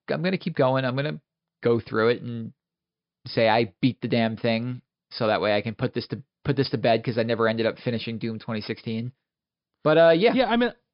I'm going to keep going. I'm going to go through it and say I beat the damn thing so that way I can put this to put this to bed because I never ended up finishing Doom 2016. But uh yeah. Yeah, I mean